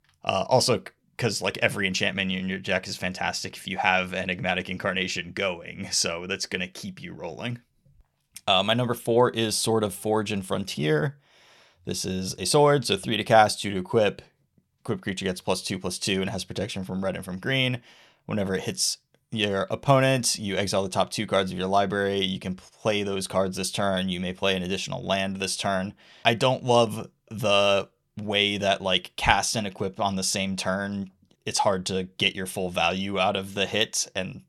Uh, also, because like every enchantment in your deck is fantastic, if you have Enigmatic Incarnation going, so that's gonna keep you rolling. Uh, my number four is sort of Forge and Frontier. This is a sword, so three to cast, two to equip. Equip creature gets plus two, plus two, and has protection from red and from green. Whenever it hits your opponent you exile the top two cards of your library you can play those cards this turn you may play an additional land this turn i don't love the way that like cast and equip on the same turn it's hard to get your full value out of the hit and